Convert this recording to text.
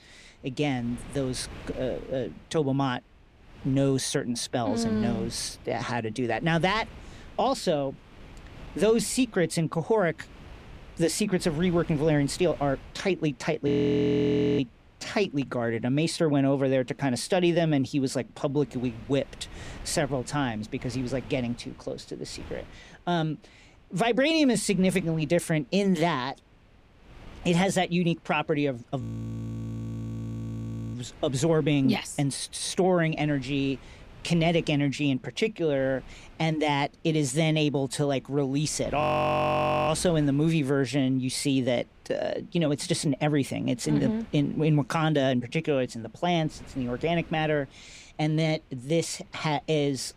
again, those uh, uh, Tobomot knows certain spells mm. and knows how to do that. Now, that also. Those secrets in Cahoric, the secrets of reworking Valerian steel are tightly, tightly, tightly guarded. A maester went over there to kind of study them and he was like publicly whipped several times because he was like getting too close to the secret. Um, vibranium is significantly different in that okay. it has that unique property of, of absorbing yes. and st- storing energy kinetic energy in particular and that it is then able to like release it also in the movie version you see that uh, you know it's just in everything it's in mm-hmm. the in, in wakanda in particular it's in the plants it's in the organic matter and that this ha- is